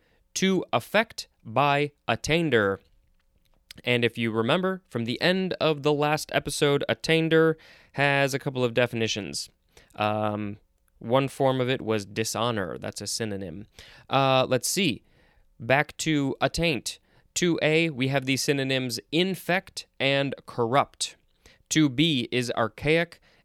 to affect by attainer. And if you remember from the end of the last episode, attainder has a couple of definitions. Um, one form of it was dishonor. That's a synonym. Uh, let's see. Back to a taint. 2A, we have the synonyms infect and corrupt. 2B is archaic,